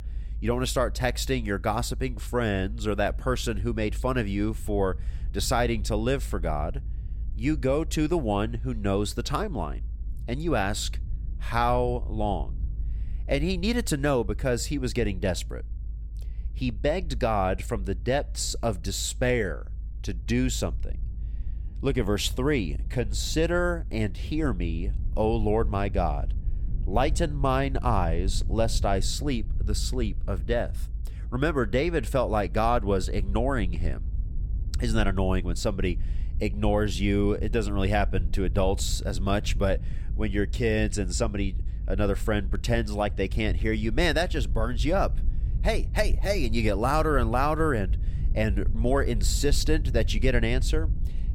You don't want to start texting your gossiping friends or that person who made fun of you for deciding to live for God. You go to the one who knows the timeline and you ask, how long? And he needed to know because he was getting desperate. He begged God from the depths of despair to do something. Look at verse 3 Consider and hear me, O Lord my God. Lighten mine eyes, lest I sleep the sleep of death. Remember, David felt like God was ignoring him. Isn't that annoying when somebody ignores you it doesn't really happen to adults as much but when your kids and somebody another friend pretends like they can't hear you man that just burns you up hey hey hey and you get louder and louder and and more insistent that you get an answer.